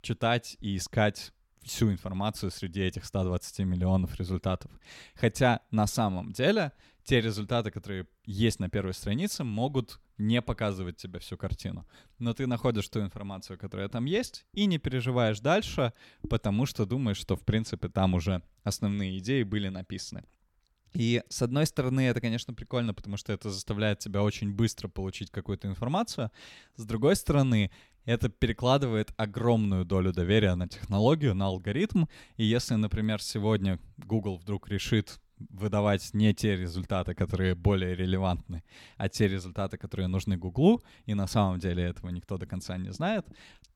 читать и искать всю информацию среди этих 120 миллионов результатов. Хотя на самом деле те результаты, которые есть на первой странице, могут не показывать тебе всю картину. Но ты находишь ту информацию, которая там есть, и не переживаешь дальше, потому что думаешь, что, в принципе, там уже основные идеи были написаны. И, с одной стороны, это, конечно, прикольно, потому что это заставляет тебя очень быстро получить какую-то информацию. С другой стороны это перекладывает огромную долю доверия на технологию, на алгоритм. И если, например, сегодня Google вдруг решит выдавать не те результаты, которые более релевантны, а те результаты, которые нужны Гуглу, и на самом деле этого никто до конца не знает,